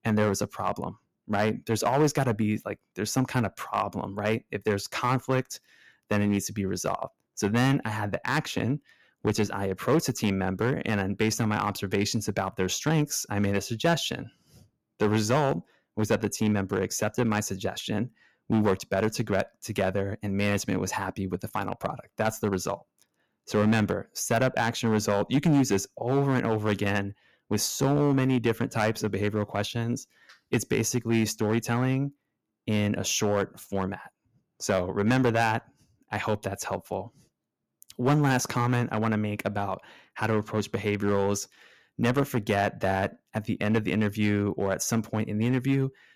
and there was a problem, right? There's always got to be like, there's some kind of problem, right? If there's conflict, then it needs to be resolved. So, then I had the action, which is I approached a team member and based on my observations about their strengths, I made a suggestion. The result was that the team member accepted my suggestion. We worked better to get together and management was happy with the final product. That's the result. So, remember set up action result. You can use this over and over again with so many different types of behavioral questions. It's basically storytelling in a short format. So, remember that. I hope that's helpful. One last comment I want to make about how to approach behaviorals. Never forget that at the end of the interview or at some point in the interview,